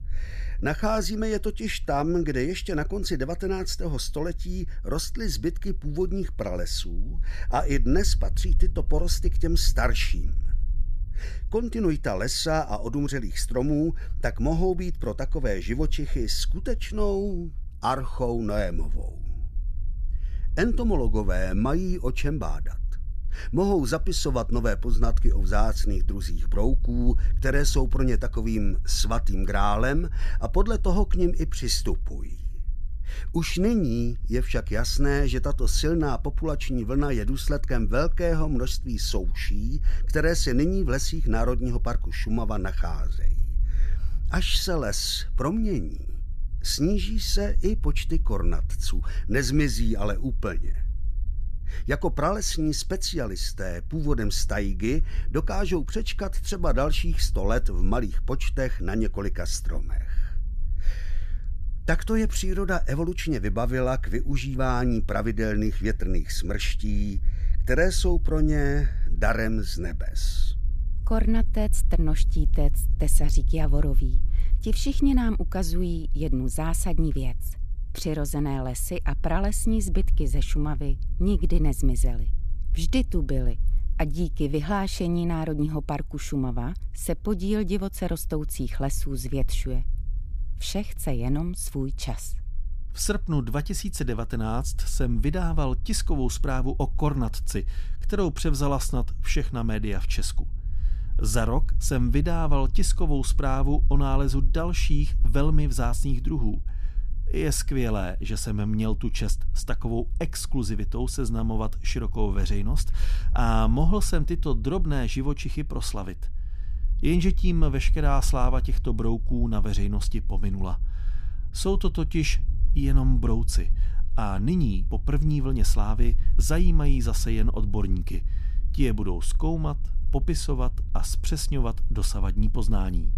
Nacházíme je totiž tam, kde ještě na konci 19. století rostly zbytky původních pralesů a i dnes patří tyto porosty k těm starším. Kontinuita lesa a odumřelých stromů tak mohou být pro takové živočichy skutečnou archou Noémovou. Entomologové mají o čem bádat. Mohou zapisovat nové poznatky o vzácných druzích brouků, které jsou pro ně takovým svatým grálem a podle toho k ním i přistupují. Už nyní je však jasné, že tato silná populační vlna je důsledkem velkého množství souší, které se nyní v lesích Národního parku Šumava nacházejí. Až se les promění, Sníží se i počty kornatců, nezmizí ale úplně. Jako pralesní specialisté původem stajgy dokážou přečkat třeba dalších sto let v malých počtech na několika stromech. Takto je příroda evolučně vybavila k využívání pravidelných větrných smrští, které jsou pro ně darem z nebez. Kornatec, Trnoštítec, Tesařík Javorový. Ti všichni nám ukazují jednu zásadní věc. Přirozené lesy a pralesní zbytky ze Šumavy nikdy nezmizely. Vždy tu byly. A díky vyhlášení Národního parku Šumava se podíl divoce rostoucích lesů zvětšuje. Vše chce jenom svůj čas. V srpnu 2019 jsem vydával tiskovou zprávu o Kornatci, kterou převzala snad všechna média v Česku. Za rok jsem vydával tiskovou zprávu o nálezu dalších velmi vzácných druhů. Je skvělé, že jsem měl tu čest s takovou exkluzivitou seznamovat širokou veřejnost a mohl jsem tyto drobné živočichy proslavit. Jenže tím veškerá sláva těchto brouků na veřejnosti pominula. Jsou to totiž jenom brouci a nyní po první vlně slávy zajímají zase jen odborníky. Ti je budou zkoumat, popisovat a zpřesňovat dosavadní poznání.